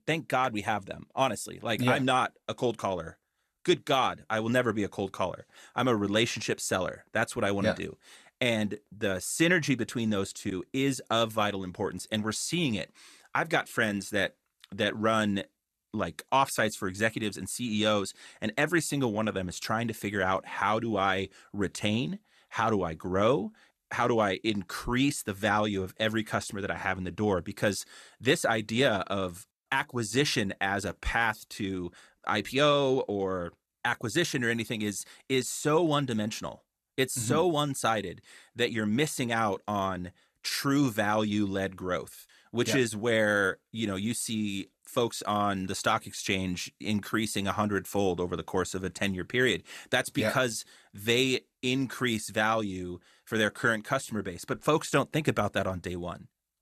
thank god we have them honestly like yeah. i'm not a cold caller good god i will never be a cold caller i'm a relationship seller that's what i want to yeah. do and the synergy between those two is of vital importance and we're seeing it i've got friends that that run like offsites for executives and CEOs and every single one of them is trying to figure out how do I retain how do I grow how do I increase the value of every customer that I have in the door because this idea of acquisition as a path to IPO or acquisition or anything is is so one dimensional it's mm-hmm. so one sided that you're missing out on true value led growth which yep. is where you know you see folks on the stock exchange increasing a fold over the course of a 10 year period. That's because yes. they increase value for their current customer base. But folks don't think about that on day one.